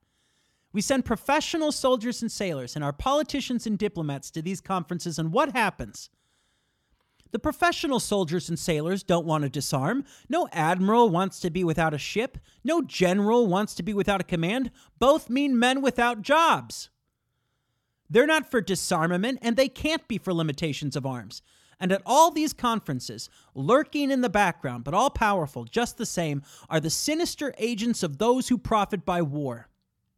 We send professional soldiers and sailors and our politicians and diplomats to these conferences, and what happens? The professional soldiers and sailors don't want to disarm. No admiral wants to be without a ship. No general wants to be without a command. Both mean men without jobs. They're not for disarmament, and they can't be for limitations of arms. And at all these conferences, lurking in the background, but all powerful just the same, are the sinister agents of those who profit by war.